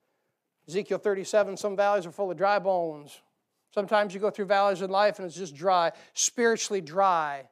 Ezekiel 37, some valleys are full of dry bones. Sometimes you go through valleys in life and it's just dry, spiritually dry.